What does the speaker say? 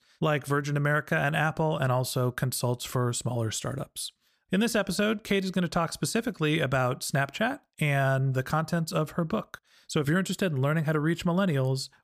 like Virgin America and Apple and also consults for smaller startups. In this episode, Kate is going to talk specifically about Snapchat and the contents of her book. So, if you're interested in learning how to reach millennials